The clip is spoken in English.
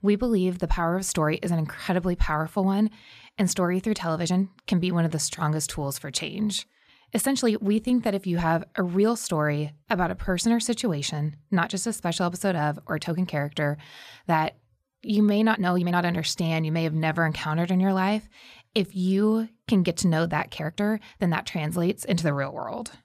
We believe the power of story is an incredibly powerful one, and story through television can be one of the strongest tools for change. Essentially, we think that if you have a real story about a person or situation, not just a special episode of or a token character, that you may not know, you may not understand, you may have never encountered in your life. If you can get to know that character, then that translates into the real world.